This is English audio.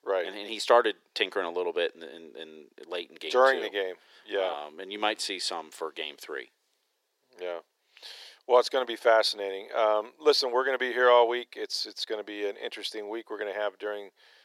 Right. And, and he started tinkering a little bit, and in, in, in late in game during two. the game. Yeah. Um, and you might mm-hmm. see some for game three. Yeah. Well, it's going to be fascinating. Um, listen, we're going to be here all week. It's it's going to be an interesting week we're going to have during.